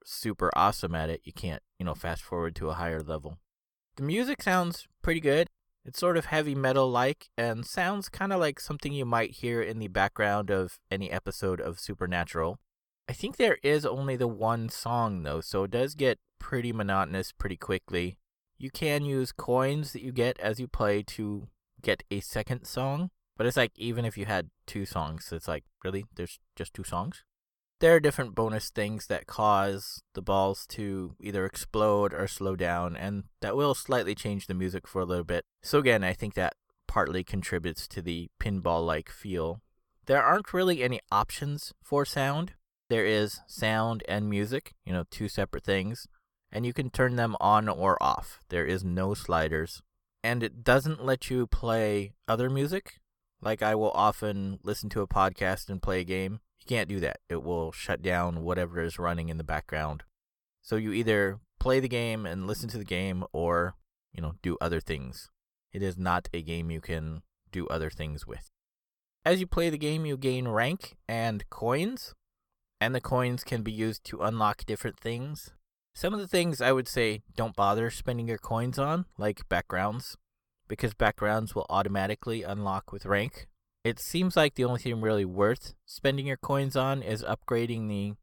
super awesome at it, you can't, you know, fast forward to a higher level. The music sounds pretty good. It's sort of heavy metal like and sounds kind of like something you might hear in the background of any episode of Supernatural. I think there is only the one song though, so it does get pretty monotonous pretty quickly. You can use coins that you get as you play to get a second song, but it's like even if you had two songs, it's like really, there's just two songs. There are different bonus things that cause the balls to either explode or slow down, and that will slightly change the music for a little bit. So, again, I think that partly contributes to the pinball like feel. There aren't really any options for sound, there is sound and music, you know, two separate things. And you can turn them on or off. There is no sliders. And it doesn't let you play other music. Like I will often listen to a podcast and play a game. You can't do that. It will shut down whatever is running in the background. So you either play the game and listen to the game or, you know, do other things. It is not a game you can do other things with. As you play the game, you gain rank and coins. And the coins can be used to unlock different things. Some of the things I would say don't bother spending your coins on like backgrounds because backgrounds will automatically unlock with rank. It seems like the only thing really worth spending your coins on is upgrading the